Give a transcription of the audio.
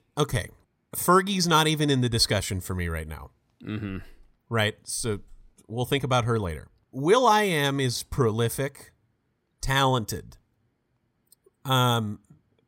okay. Fergie's not even in the discussion for me right now. hmm right so we'll think about her later. Will I am is prolific, talented. Um,